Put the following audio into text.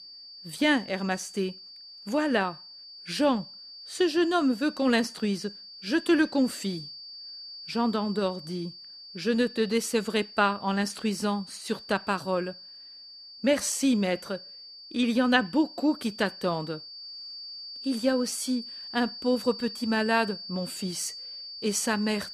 Viens, Hermasté. Voilà. Jean, ce jeune homme veut qu'on l'instruise, je te le confie. Jean d'Andorre dit Je ne te décevrai pas en l'instruisant sur ta parole. Merci, maître, il y en a beaucoup qui t'attendent. Il y a aussi un pauvre petit malade, mon fils, et sa mère